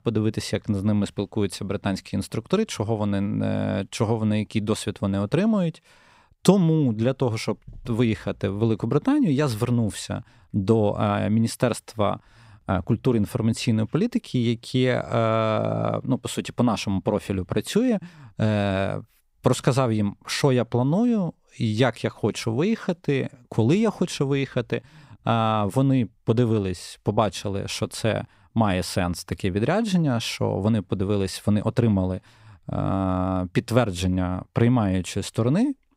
подивитися як з ними спілкуються британські інструктори чого вони чого вони який досвід вони отримують тому для того щоб виїхати в велику британію я звернувся до міністерства культури інформаційної політики яке ну по суті по нашому профілю працює розказав їм що я планую як я хочу виїхати коли я хочу виїхати вони подивились, побачили, що це має сенс таке відрядження, що вони подивились, вони отримали підтвердження приймаючої сторони,